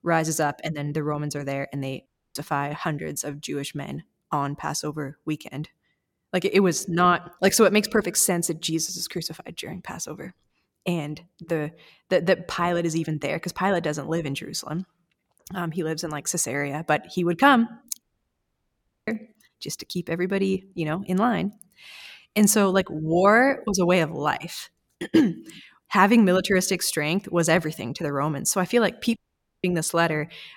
rises up, and then the Romans are there, and they crucify hundreds of Jewish men on Passover weekend. Like it, it was not like so, it makes perfect sense that Jesus is crucified during Passover, and the the, that Pilate is even there because Pilate doesn't live in Jerusalem; um, he lives in like Caesarea, but he would come year just to keep everybody you know in line. And so, like war was a way of life. Having militaristic strength was everything to the Romans. So I feel like people receiving this letter